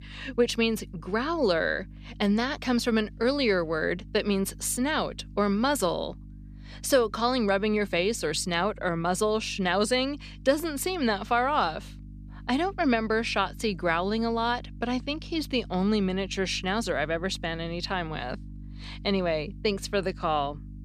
which means growler, and that comes from an earlier word that means snout or muzzle. So calling rubbing your face or snout or muzzle schnauzing doesn't seem that far off. I don't remember Shotzi growling a lot, but I think he's the only miniature schnauzer I've ever spent any time with. Anyway, thanks for the call.